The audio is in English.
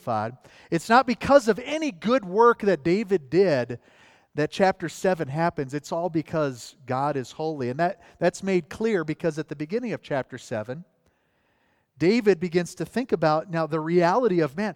it's not because of any good work that david did that chapter 7 happens it's all because god is holy and that, that's made clear because at the beginning of chapter 7 david begins to think about now the reality of man